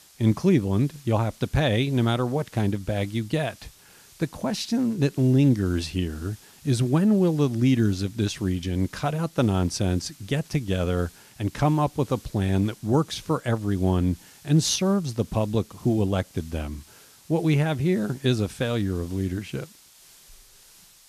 In Cleveland, you'll have to pay no matter what kind of bag you get. The question that lingers here is when will the leaders of this region cut out the nonsense, get together, and come up with a plan that works for everyone and serves the public who elected them? What we have here is a failure of leadership.